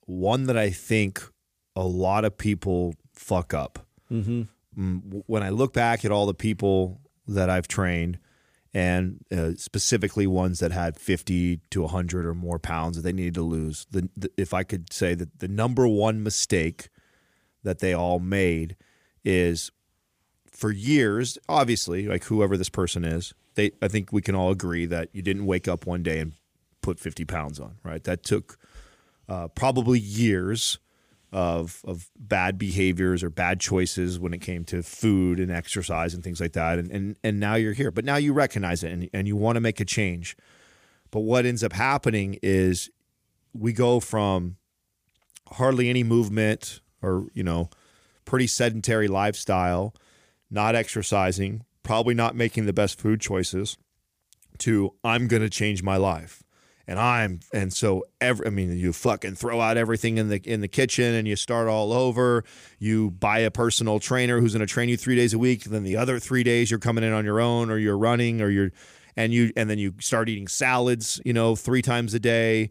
one that I think a lot of people fuck up. Mm-hmm. When I look back at all the people that I've trained, and uh, specifically ones that had 50 to 100 or more pounds that they needed to lose, the, the, if I could say that the number one mistake. That they all made is for years. Obviously, like whoever this person is, they. I think we can all agree that you didn't wake up one day and put fifty pounds on, right? That took uh, probably years of, of bad behaviors or bad choices when it came to food and exercise and things like that. And and, and now you're here, but now you recognize it and, and you want to make a change. But what ends up happening is we go from hardly any movement. Or you know, pretty sedentary lifestyle, not exercising, probably not making the best food choices. To I'm gonna change my life, and I'm and so every I mean you fucking throw out everything in the in the kitchen and you start all over. You buy a personal trainer who's gonna train you three days a week. And then the other three days you're coming in on your own or you're running or you're and you and then you start eating salads. You know, three times a day.